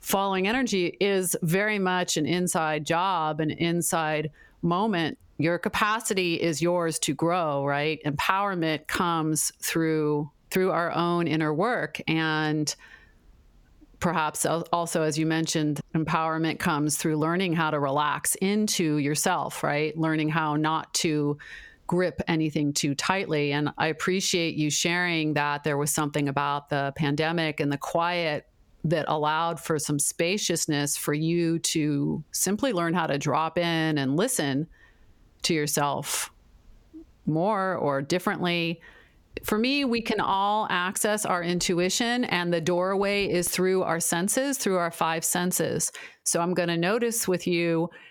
following energy is very much an inside job, an inside moment your capacity is yours to grow right empowerment comes through through our own inner work and perhaps also as you mentioned empowerment comes through learning how to relax into yourself right learning how not to grip anything too tightly and i appreciate you sharing that there was something about the pandemic and the quiet that allowed for some spaciousness for you to simply learn how to drop in and listen to yourself more or differently. For me, we can all access our intuition, and the doorway is through our senses, through our five senses. So I'm going to notice with you